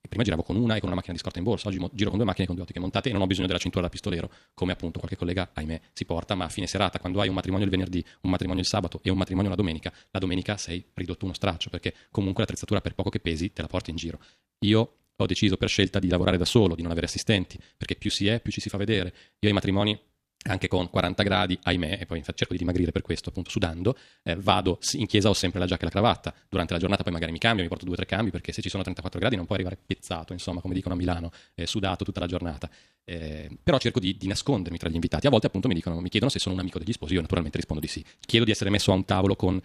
prima giravo con una e con una macchina di scorta in borsa, oggi giro con due macchine e con due ottiche montate e non ho bisogno della cintura da pistolero. Come appunto qualche collega, ahimè, si porta, ma a fine serata quando hai un matrimonio il venerdì, un matrimonio il sabato e un matrimonio la domenica, la domenica sei ridotto uno straccio perché comunque l'attrezzatura per poco che pesi te la porti in giro. Io ho deciso per scelta di lavorare da solo, di non avere assistenti perché più si è, più ci si fa vedere. Io ai matrimoni anche con 40 gradi, ahimè, e poi cerco di dimagrire per questo appunto sudando. Eh, vado in chiesa, ho sempre la giacca e la cravatta durante la giornata poi magari mi cambio, mi porto due o tre cambi, perché se ci sono 34 gradi non puoi arrivare pezzato, insomma, come dicono a Milano, eh, sudato tutta la giornata. Eh, però cerco di, di nascondermi tra gli invitati. A volte appunto mi, dicono, mi chiedono se sono un amico degli sposi. Io naturalmente rispondo di sì. Chiedo di essere messo a un tavolo con